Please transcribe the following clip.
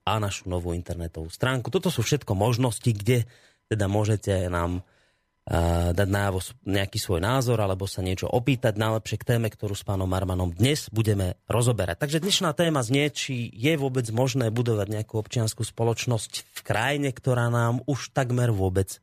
a našu novú internetovú stránku. Toto sú všetko možnosti, kde teda môžete nám uh, dať nejaký svoj názor alebo sa niečo opýtať najlepšie k téme, ktorú s pánom Armanom dnes budeme rozoberať. Takže dnešná téma znie, či je vôbec možné budovať nejakú občianskú spoločnosť v krajine, ktorá nám už takmer vôbec